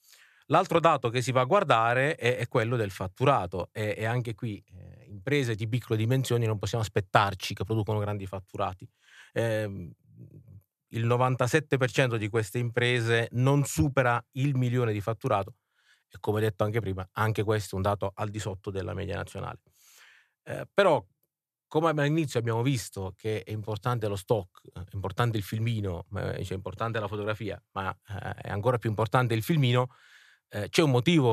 L'altro dato che si va a guardare è, è quello del fatturato e, e anche qui eh, imprese di piccole dimensioni non possiamo aspettarci che producano grandi fatturati. Eh, il 97% di queste imprese non supera il milione di fatturato e come detto anche prima, anche questo è un dato al di sotto della media nazionale. Eh, però come all'inizio abbiamo visto che è importante lo stock, è importante il filmino, cioè è importante la fotografia, ma è ancora più importante il filmino c'è un motivo